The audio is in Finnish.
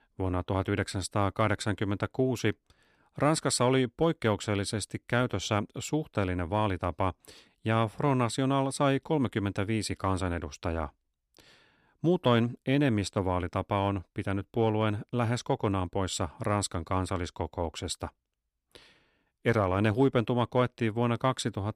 Vuonna 1986 Ranskassa oli poikkeuksellisesti käytössä suhteellinen vaalitapa ja Front National sai 35 kansanedustajaa. Muutoin enemmistövaalitapa on pitänyt puolueen lähes kokonaan poissa Ranskan kansalliskokouksesta. Eräänlainen huipentuma koettiin vuonna